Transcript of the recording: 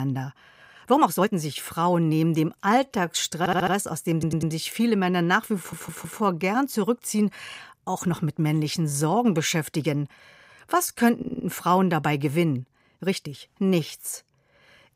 Warum auch sollten sich Frauen neben dem Alltagsstress, aus dem sich viele Männer nach wie vor gern zurückziehen, auch noch mit männlichen Sorgen beschäftigen? Was könnten Frauen dabei gewinnen? Richtig, nichts.